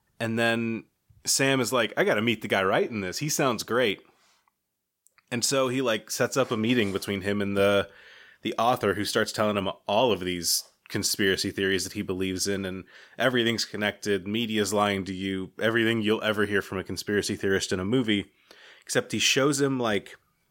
and then sam is like i got to meet the guy writing this he sounds great and so he like sets up a meeting between him and the the author who starts telling him all of these conspiracy theories that he believes in and everything's connected media's lying to you everything you'll ever hear from a conspiracy theorist in a movie except he shows him like